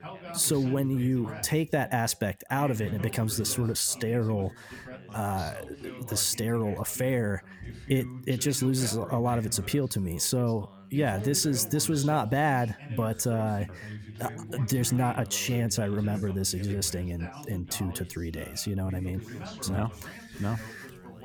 so when you take that aspect out of it, and it becomes the sort of sterile, uh, the sterile affair, it it just loses a lot of its appeal to me. So yeah, this is this was not bad, but uh, there's not a chance I remember this existing in in two to three days. You know what I mean? So, no,